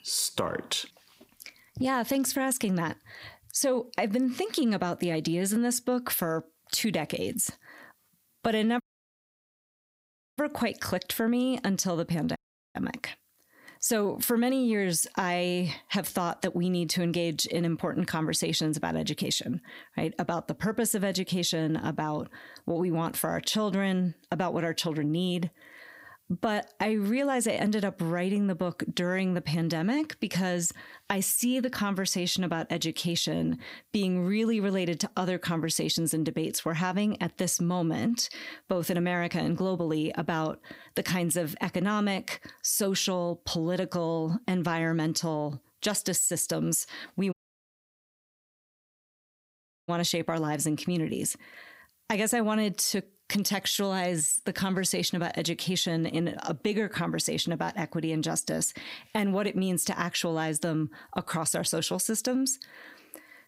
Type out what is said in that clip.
start. Yeah, thanks for asking that. So I've been thinking about the ideas in this book for two decades, but it never quite clicked for me until the pandemic. So for many years I have thought that we need to engage in important conversations about education, right? About the purpose of education, about what we want for our children, about what our children need. But I realize I ended up writing the book during the pandemic because I see the conversation about education being really related to other conversations and debates we're having at this moment both in America and globally about the kinds of economic, social, political, environmental justice systems we want to shape our lives and communities. I guess I wanted to contextualize the conversation about education in a bigger conversation about equity and justice and what it means to actualize them across our social systems.